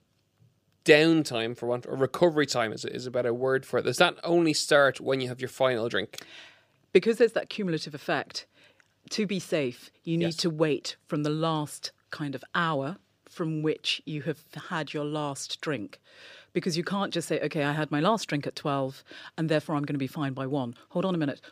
downtime for one, or recovery time is a better word for it. Does that only start when you have your final drink? Because there's that cumulative effect, to be safe, you yes. need to wait from the last kind of hour from which you have had your last drink. Because you can't just say, OK, I had my last drink at 12 and therefore I'm going to be fine by 1. Hold on a minute,